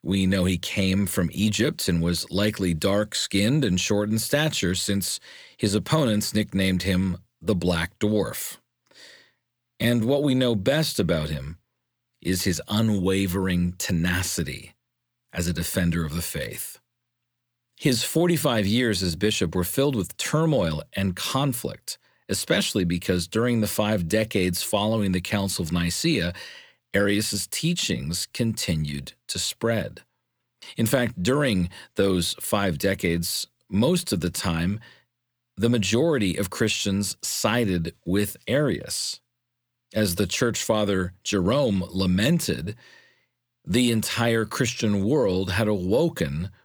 We know he came from Egypt and was likely dark skinned and short in stature, since his opponents nicknamed him the Black Dwarf. And what we know best about him. Is his unwavering tenacity as a defender of the faith. His 45 years as bishop were filled with turmoil and conflict, especially because during the five decades following the Council of Nicaea, Arius' teachings continued to spread. In fact, during those five decades, most of the time, the majority of Christians sided with Arius. As the church father Jerome lamented, the entire Christian world had awoken